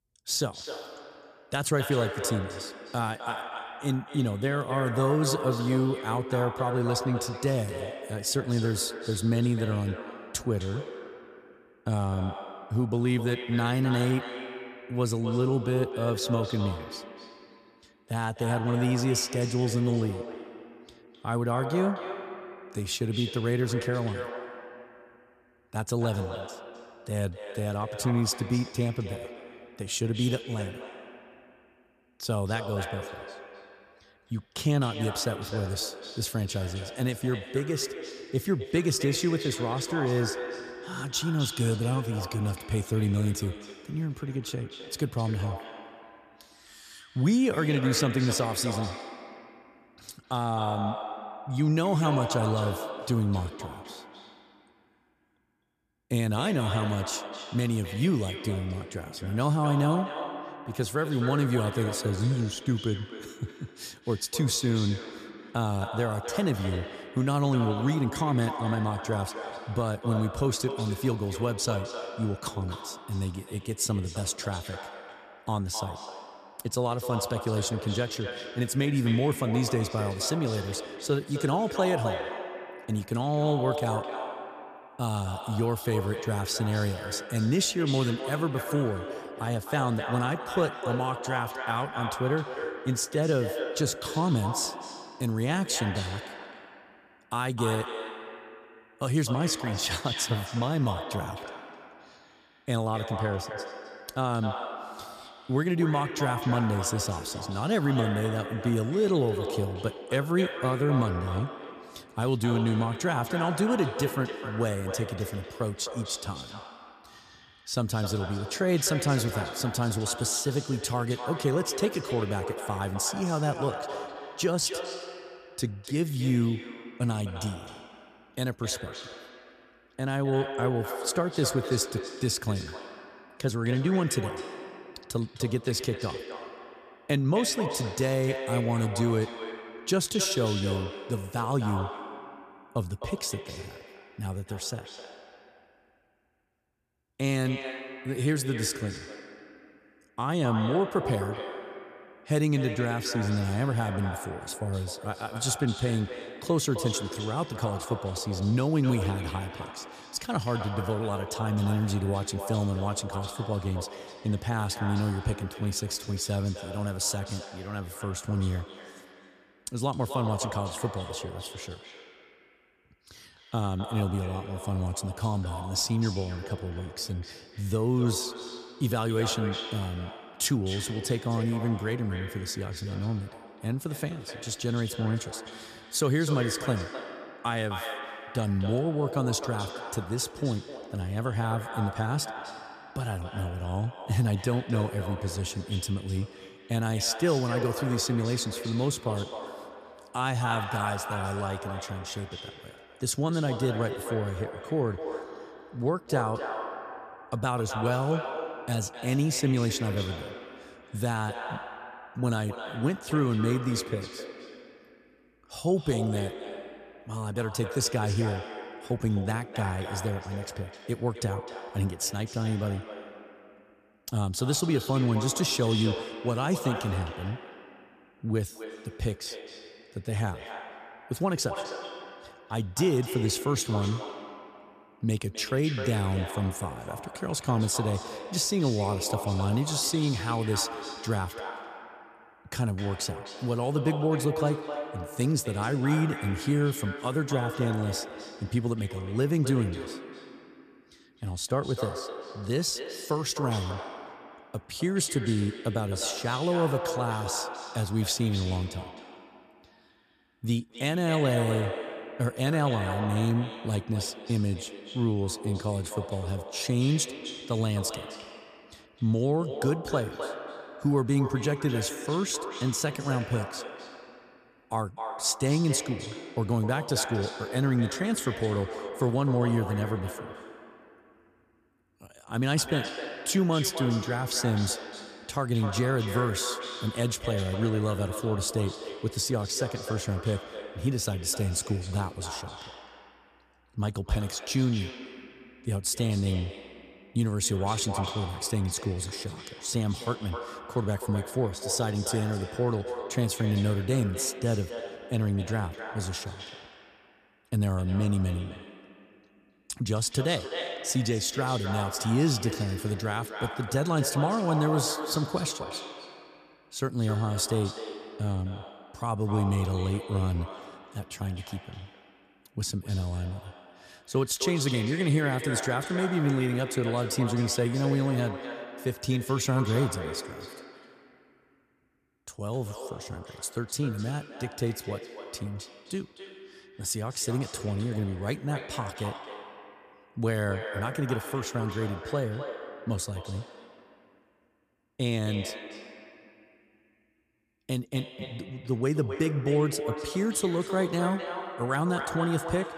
So that's where I feel like the team is. Uh, I, and you know there are those of you out there probably listening today. Uh, certainly there's there's many that are on Twitter um who believe that 9 and 8 was a little bit of smoke and mirrors that they had one of the easiest schedules in the league i would argue they should have beat the raiders in carolina that's 11 wins they had they had opportunities to beat tampa bay they should have beat atlanta so that goes both ways you cannot be upset with where this this franchise is and if your biggest if your biggest issue with this roster is Ah, Gino's good, but I don't think he's good enough to pay 30 million to. Then you're in pretty good shape. It's a good problem to have. We are going to do something this offseason. Um, you know how much I love doing mock drafts. And I know how much many of you like doing mock drafts. And you know how I know? Because for every one of you out there that says, "These are stupid," or "It's too soon," Uh, there are 10 of you who not only will read and comment on my mock drafts but when we post it on the field goals website you will comment and they get, it gets some of the best traffic on the site It's a lot of fun speculation and conjecture and it's made even more fun these days by all the simulators so that you can all play at home and you can all work out uh, your favorite draft scenarios and this year more than ever before I have found that when I put a mock draft out on Twitter instead of just comments, and reaction back, I get. Oh, here's my screenshots of my mock draft and a lot of comparisons. Um, we're going to do mock draft Mondays this offseason. Not every Monday, that would be a little overkill, but every other Monday, I will do a new mock draft and I'll do it a different way and take a different approach each time. Sometimes it'll be with trades, sometimes without. Sometimes we'll specifically target, okay, let's take a quarterback at five and see how that looks. Just to give you an idea and a perspective. And I will I will start this with this disclaimer cuz we're going to do one today to, to get this kicked off. And mostly today I want to do it just to show you the value of the picks that they have now that they're set. And here's the disclaimer. I am more prepared Heading into draft season than I ever have been before. As far as I've just been paying closer attention throughout the college football season, knowing we had high picks, it was kind of hard to devote a lot of time and energy to watching film and watching college football games in the past. When you know you're picking twenty sixth, twenty seventh, you don't have a second, you don't have a first one year. It was a lot more fun watching college football this year, that's for sure. Um, and it'll be a lot more fun watching the combine and the Senior Bowl in a couple of weeks and those evaluation. Um, Tools will take on even greater meaning for the Seahawks than they normally do, and for the fans. It just generates more interest. So, here's my disclaimer I have done more work on this draft to this point than I ever have in the past, but I don't know it all, and I don't know every position intimately. And I still, when I go through these simulations, for the most part, I have guys that I like and I try and shape it that way. This one that I did right before I hit record worked out about as well. As any simulation I've ever done, that when I went through and made these picks, hoping that, well, I better take this guy here, hoping that guy is there at my next pick, it worked out. I didn't get sniped on anybody. Um, so, this will be a fun one just to show you what I think can happen with the picks that they have, with one exception. I did for this first one make a trade down from five after carol's comments today just seeing a lot of stuff online and just seeing how this draft kind of works out what all the big boards look like and things that i read and hear from other draft analysts and people that make a living doing this and i'll start with this this first round appears to be about as shallow of a class as we've seen in a long time the nla or nli name likeness image Rules in college football have changed the landscape. More good players who are being projected as first and second round picks are staying in school or going back to school or entering the transfer portal for one more year than ever before. I mean, I spent two months doing draft sims targeting Jared Verse, an edge player I really love out of Florida State, with the Seahawks second first round pick, and he decided to stay in school. That was a shocker. Michael Penix Jr., the outstanding University of Washington quarterback staying in school is a shocker. Sam Hartman, quarterback from Wake Forest, deciding to enter the portal, transferring to Notre Dame instead of entering the draft was a shocker. And there are many, many more. Just today, C.J. Stroud announced he is declaring for the draft, but the deadline's tomorrow and there was some questions. Certainly, Ohio State um, probably made a late run at trying to keep him with some NLI money so it's changed the game you're going to hear after this draft or maybe even leading up to it a lot of teams are going to say you know we only had 15 first round grades in this draft 12 first round grades 13 and that dictates what teams do and the seahawks sitting at 20 are going to be right in that pocket where you're not going to get a first round graded player most likely and and and the way the big boards appear to look right now around that 20th pick